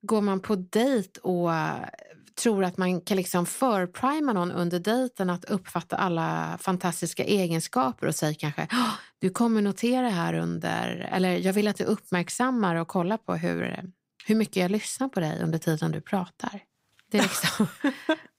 går man på dejt och uh, tror att man kan liksom förprima någon under dejten att uppfatta alla fantastiska egenskaper och säga kanske, du kommer notera här under, eller jag vill att du uppmärksammar och kollar på hur hur mycket jag lyssnar på dig under tiden du pratar. Det, liksom,